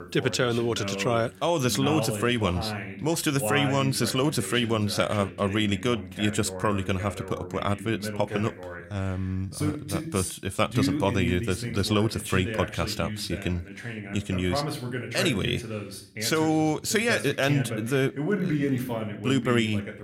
dip a toe in the water to try it, oh, there's loads of free ones most of the free ones there's loads of free ones that are, are really good you're just probably going to have to put up with adverts popping yep. up um, that but if that doesn't bother you there's there's loads of free podcast apps you can you can use anyway so so yeah and the blueberry